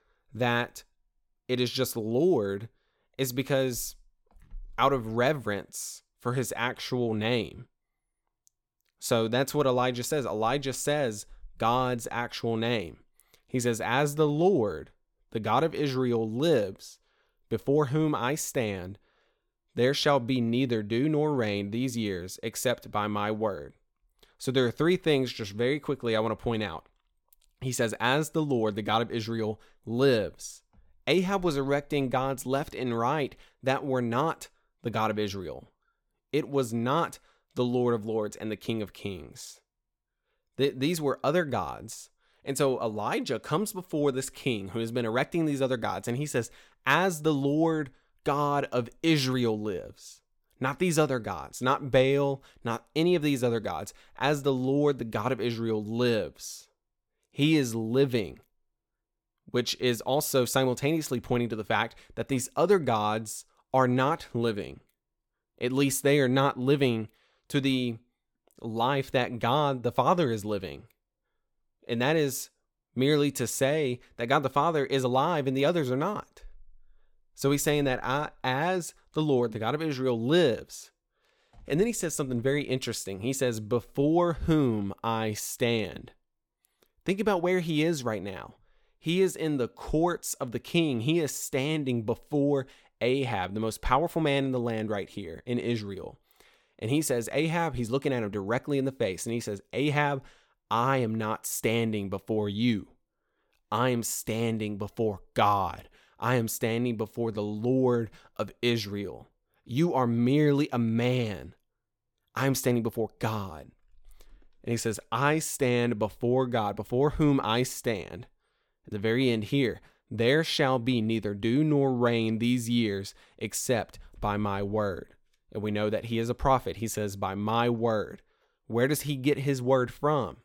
that it is just Lord is because out of reverence, for his actual name. So that's what Elijah says. Elijah says God's actual name. He says, As the Lord, the God of Israel, lives, before whom I stand, there shall be neither dew nor rain these years except by my word. So there are three things, just very quickly, I want to point out. He says, As the Lord, the God of Israel, lives. Ahab was erecting gods left and right that were not the God of Israel. It was not the Lord of Lords and the King of Kings. Th- these were other gods. And so Elijah comes before this king who has been erecting these other gods, and he says, As the Lord God of Israel lives, not these other gods, not Baal, not any of these other gods, as the Lord, the God of Israel, lives, he is living, which is also simultaneously pointing to the fact that these other gods are not living at least they are not living to the life that God the Father is living and that is merely to say that God the Father is alive and the others are not so he's saying that I as the Lord the God of Israel lives and then he says something very interesting he says before whom I stand think about where he is right now he is in the courts of the king. He is standing before Ahab, the most powerful man in the land right here in Israel. And he says, Ahab, he's looking at him directly in the face. And he says, Ahab, I am not standing before you. I am standing before God. I am standing before the Lord of Israel. You are merely a man. I am standing before God. And he says, I stand before God, before whom I stand at the very end here there shall be neither dew nor rain these years except by my word and we know that he is a prophet he says by my word where does he get his word from